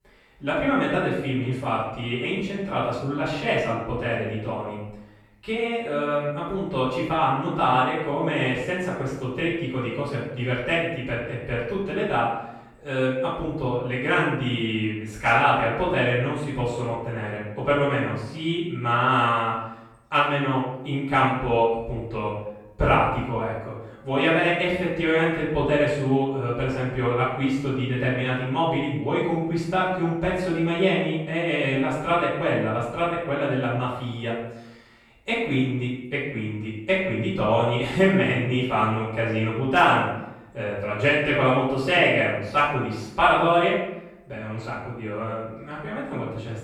La prima metà del film infatti è incentrata sull'ascesa al potere di Tony, che eh, appunto ci fa notare come senza questo trittico di cose divertenti per, e per tutte le età, eh, appunto le grandi scalate al potere non si possono ottenere, o perlomeno sì, ma almeno in campo appunto... Pratico, ecco. Vuoi avere effettivamente il potere su, eh, per esempio, l'acquisto di determinati immobili? Vuoi conquistarti un pezzo di Miami? E la strada è quella. La strada è quella della mafia. E quindi e quindi. E quindi Tony e Manny fanno un casino putano. Eh, tra gente con la motosega e un sacco di sparatorie. Beh, un sacco di. Eh, prima metà quante ce ne